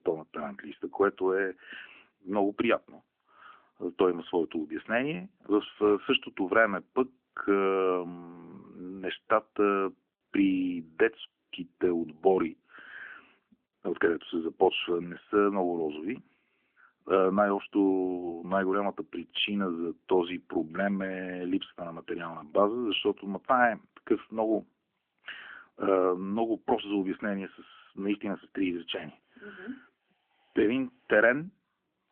англиста, което е много приятно. Той има своето обяснение. В същото време пък нещата при детските отбори, откъдето се започва, не са много розови. Uh, най-общо, най-голямата причина за този проблем е липсата на материална база, защото ма, това е такъв много uh, много просто за обяснение с, наистина с три изречения. Mm-hmm. Един терен,